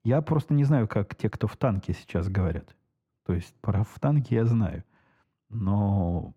Я просто не знаю, как те, кто в танке сейчас говорят. То есть про в танке я знаю. Но